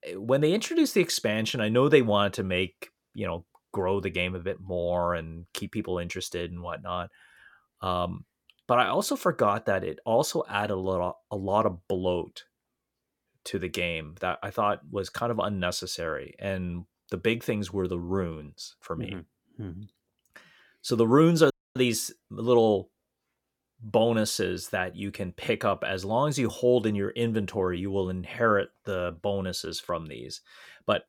when they introduced the expansion, I know they wanted to make, you know, grow the game a bit more and keep people interested and whatnot. Um, but I also forgot that it also added a lot of, a lot of bloat to the game that I thought was kind of unnecessary. And the big things were the runes for mm-hmm. me so the runes are these little bonuses that you can pick up as long as you hold in your inventory you will inherit the bonuses from these but